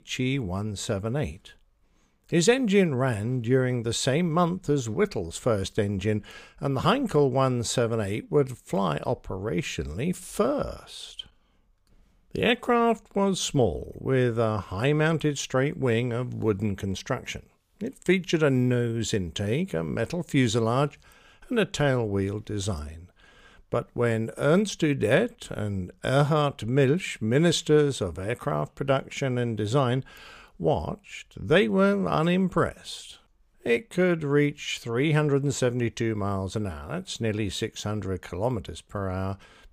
HE-178. His engine ran during the same month as Whittle's first engine, and the Heinkel-178 would fly operationally first. The aircraft was small with a high-mounted straight wing of wooden construction. It featured a nose intake, a metal fuselage and a tailwheel design. But when Ernst Düdet and Erhard Milch, ministers of aircraft production and design, watched, they were unimpressed. It could reach 372 miles an hour, that's nearly 600 kilometers per hour.